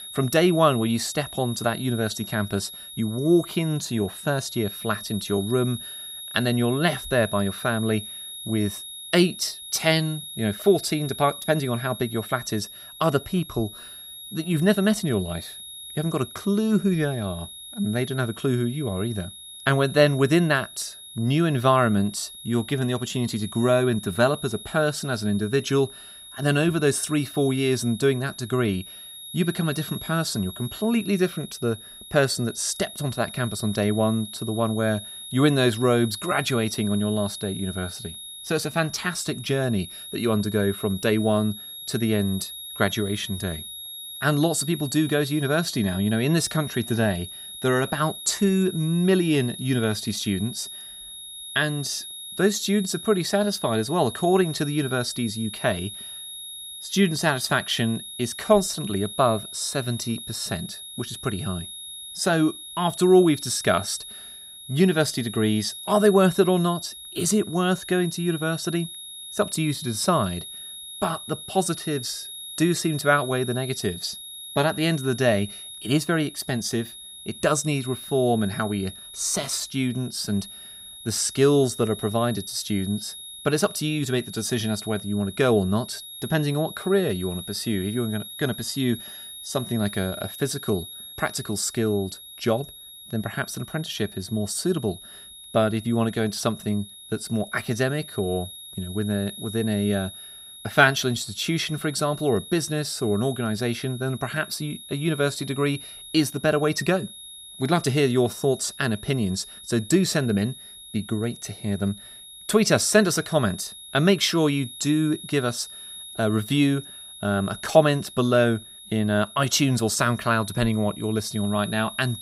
From day one, where you step onto that university campus, you walk into your first year flat, into your room, and then you're left there by your family with eight, 10, you know, 14, depart- depending on how big your flat is, other people. That you've never met in your life. You haven't got a clue who they are, and they don't have a clue who you are either. And when then within that new environment, you're given the opportunity to grow and develop as a person, as an individual. And then over those three, four years and doing that degree, you become a different person. You're completely different to the person that stepped onto that campus on day one, to the one where you're in those robes graduating on your last day at university. So it's a fantastic journey that you undergo from day one to the end graduation day. And lots of people do go to university now. You know, in this country today, there are about 2 million university students, and those students are pretty satisfied as well. According to the Universities UK, student satisfaction is constantly above 70%, which is pretty high. So, after all we've discussed, university degrees are they worth it or not? Is it worth going to university? It's up to you to decide, but the positives. Do seem to outweigh the negatives, but at the end of the day, it is very expensive. It does need reform and how we assess students and the skills that are provided to students. But it's up to you to make the decision as to whether you want to go or not, depending on what career you want to pursue. If you're going to, going to pursue something like a, a physical, practical, skilled job, then perhaps an apprenticeship is more suitable. But if you want to go into something that's more academic or you know, within a, within a uh, a financial institution, for example, or a business or an organization, then perhaps a university degree is the better way to go. We'd love to hear your thoughts and opinions, so do send them in. It'd be great to hear them. Tweet us, send us a comment, and make sure you do give us a review, um, a comment below in uh, iTunes or SoundCloud, depending on what you're listening on right now. And